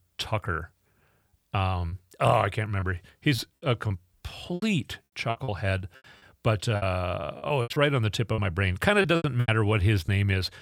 Tucker? Um, oh, I can't remember. He's a complete chucklehead, but uh, oh, it's right on the tip of my brain. Kind of doesn't matter what his name is,